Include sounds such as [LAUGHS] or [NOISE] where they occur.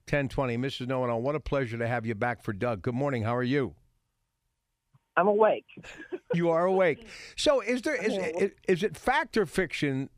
10 20. Mrs. I what a pleasure to have you back for Doug. Good morning. How are you? I'm awake. [LAUGHS] you are awake. So, is, there, is, is, is it fact or fiction